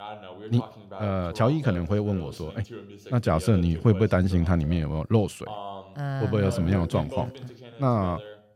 你呃，乔伊可能会问我说，哎，那假设你会不会担心它里面有没有漏水？嗯、会不会有什么样的状况、嗯嗯嗯？那